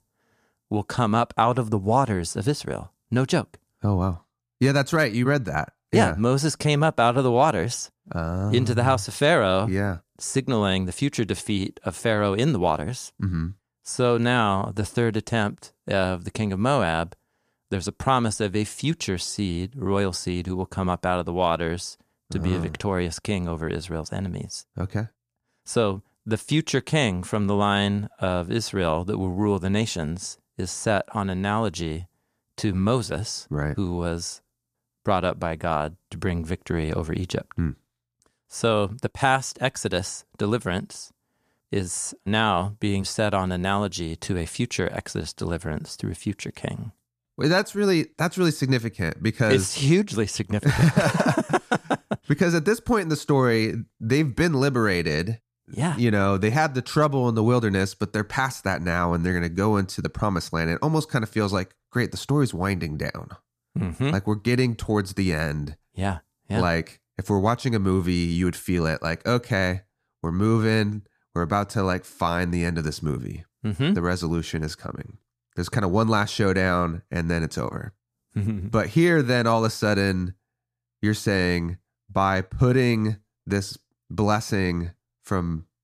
will come up out of the waters of Israel. No joke. Oh, wow. Yeah, that's right. You read that. Yeah. yeah. Moses came up out of the waters. Uh, Into the house of Pharaoh, yeah. signaling the future defeat of Pharaoh in the waters. Mm-hmm. So now the third attempt of the king of Moab, there's a promise of a future seed, royal seed, who will come up out of the waters to uh, be a victorious king over Israel's enemies. Okay. So the future king from the line of Israel that will rule the nations is set on analogy to Moses, right. who was brought up by God to bring victory over Egypt. Mm. So, the past exodus deliverance is now being set on analogy to a future exodus deliverance through a future king well that's really that's really significant because it's hugely significant because at this point in the story, they've been liberated, yeah, you know, they had the trouble in the wilderness, but they're past that now, and they're going to go into the promised land. It almost kind of feels like great, the story's winding down, mm-hmm. like we're getting towards the end, yeah, yeah. like. If we're watching a movie, you would feel it like, okay, we're moving, we're about to like find the end of this movie. Mm-hmm. The resolution is coming. There's kind of one last showdown and then it's over. Mm-hmm. But here then all of a sudden you're saying by putting this blessing from